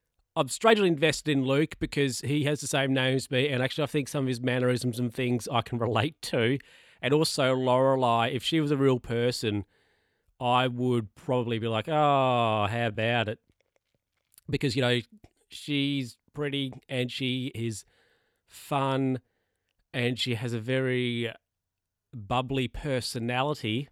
I'm strangely invested in Luke because he has the same names me and actually I think some of his mannerisms and things I can relate to. And also Lorelei, if she was a real person, I would probably be like, Oh, how about it? Because, you know, she's pretty and she is fun and she has a very bubbly personality.